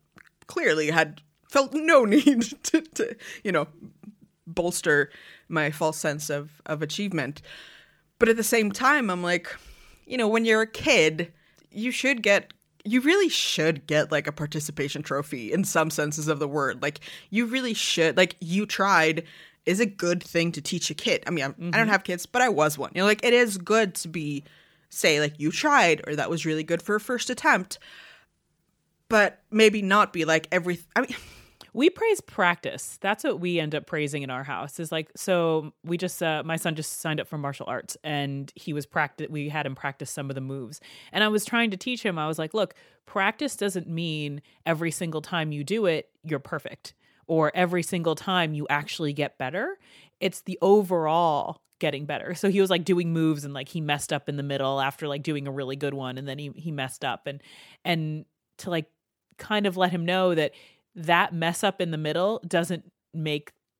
clearly had felt no need to, to, you know bolster my false sense of of achievement but at the same time i'm like you know when you're a kid you should get you really should get like a participation trophy in some senses of the word like you really should like you tried is a good thing to teach a kid i mean I'm, mm-hmm. i don't have kids but i was one you know like it is good to be say like you tried or that was really good for a first attempt but maybe not be like every i mean we praise practice that's what we end up praising in our house is like so we just uh, my son just signed up for martial arts and he was practic we had him practice some of the moves and i was trying to teach him i was like look practice doesn't mean every single time you do it you're perfect or every single time you actually get better it's the overall getting better so he was like doing moves and like he messed up in the middle after like doing a really good one and then he, he messed up and and to like kind of let him know that that mess up in the middle doesn't make